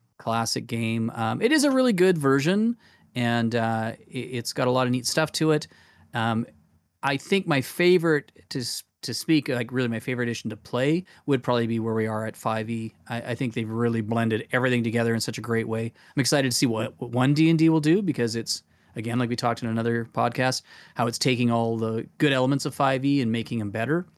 Classic game. Um, it is a really good version, and uh, it's got a lot of neat stuff to it. Um, I think my favorite to to speak like really my favorite edition to play would probably be where we are at Five E. I, I think they've really blended everything together in such a great way. I'm excited to see what, what One D and D will do because it's again like we talked in another podcast how it's taking all the good elements of Five E and making them better.